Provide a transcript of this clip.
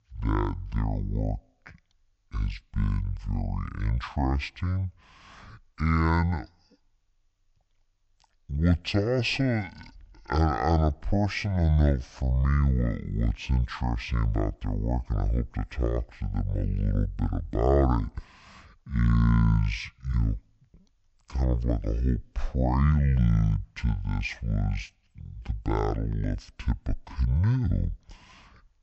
that their work has been very interesting, and. What's also, on a personal note for me, what's interesting about their work, and I hope to talk to them a little bit about it, is you know, kind of like a whole prelude to this was the Battle of Tippecanoe,